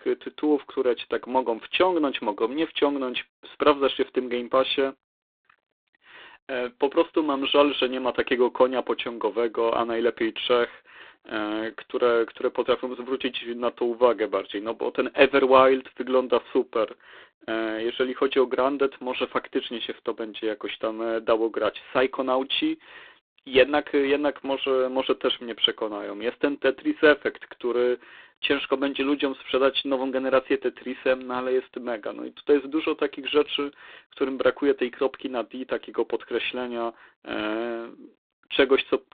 tytułów, które cię tak mogą wciągnąć, mogą nie wciągnąć. Sprawdzasz się w tym gamepasie. Po prostu mam żal, że nie ma takiego konia pociągowego, a najlepiej trzech, które, które potrafią zwrócić na to uwagę bardziej. No bo ten Everwild wygląda super. Jeżeli chodzi o grandet, może faktycznie się w to będzie jakoś tam dało grać. Sajkonauci, jednak, jednak może, może też mnie przekonają. Jest ten Tetris Effekt, który. Ciężko będzie ludziom sprzedać nową generację Tetrisem, no ale jest Mega. No i tutaj jest dużo takich rzeczy, którym brakuje tej kropki na D, takiego podkreślenia e, czegoś, co,